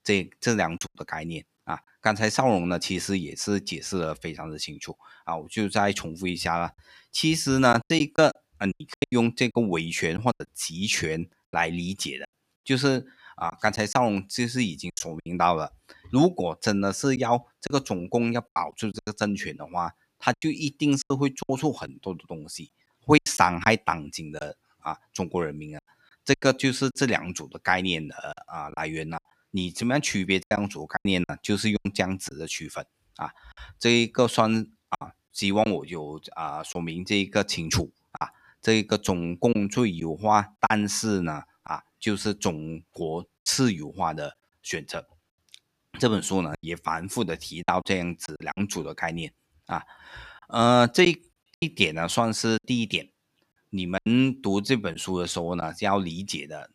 这这两组的概念啊，刚才少龙呢，其实也是解释的非常的清楚啊，我就再重复一下了。其实呢，这个啊，你可以用这个维权或者集权来理解的，就是啊，刚才少龙就是已经说明到了，如果真的是要这个总共要保住这个政权的话，他就一定是会做出很多的东西，会伤害当今的。啊，中国人民啊，这个就是这两组的概念的啊来源了、啊。你怎么样区别这两组概念呢？就是用这样子的区分啊。这一个算啊，希望我有啊说明这一个清楚啊。这一个中共最优化，但是呢啊，就是中国自由化的选择。这本书呢也反复的提到这样子两组的概念啊，呃，这一一点呢算是第一点。你们读这本书的时候呢，要理解的